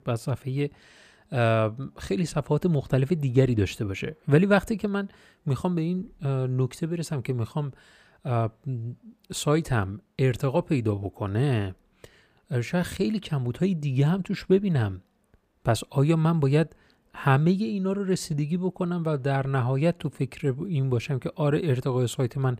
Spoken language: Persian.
باید صفحه خیلی صفحات مختلف دیگری داشته باشه ولی وقتی که من میخوام به این نکته برسم که میخوام سایتم ارتقا پیدا بکنه شاید خیلی کمبوت های دیگه هم توش ببینم پس آیا من باید همه اینا رو رسیدگی بکنم و در نهایت تو فکر این باشم که آره ارتقای سایت من